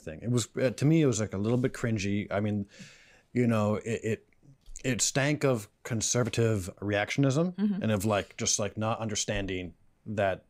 thing. It was uh, to me it was like a little bit cringy. I mean, you know it. it it stank of conservative reactionism mm-hmm. and of like just like not understanding that